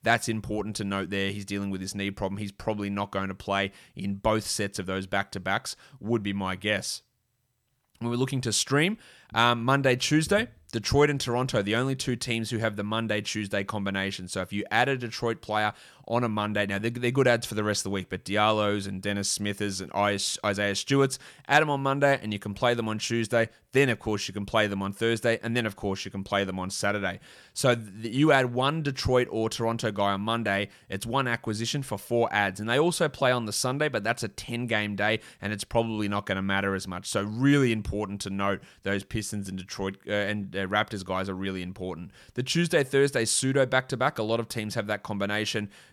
that's important to note. There, he's dealing with his knee problem. He's probably not going to play in both sets of those back-to-backs. Would be my guess. We we're looking to stream um, Monday, Tuesday. Detroit and Toronto, the only two teams who have the Monday Tuesday combination. So if you add a Detroit player on a Monday, now they're, they're good ads for the rest of the week. But Diallo's and Dennis Smithers and Isaiah Stewart's, add them on Monday and you can play them on Tuesday. Then of course you can play them on Thursday, and then of course you can play them on Saturday. So you add one Detroit or Toronto guy on Monday, it's one acquisition for four ads, and they also play on the Sunday, but that's a ten game day, and it's probably not going to matter as much. So really important to note those Pistons in Detroit uh, and. Raptors guys are really important. The Tuesday, Thursday pseudo back to back. A lot of teams have that combination.